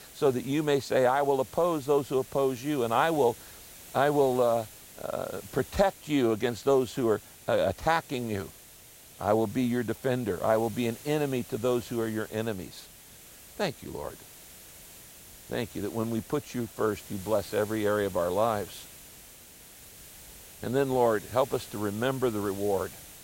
so that you may say, I will oppose those who oppose you, and I will, I will uh, uh, protect you against those who are uh, attacking you. I will be your defender. I will be an enemy to those who are your enemies. Thank you, Lord. Thank you that when we put you first, you bless every area of our lives. And then, Lord, help us to remember the reward.